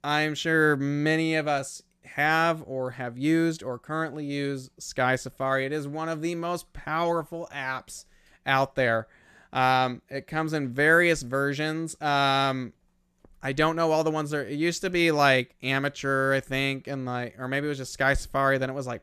i'm sure many of us have or have used or currently use sky safari it is one of the most powerful apps out there um, it comes in various versions um, i don't know all the ones there. It used to be like amateur i think and like or maybe it was just sky safari then it was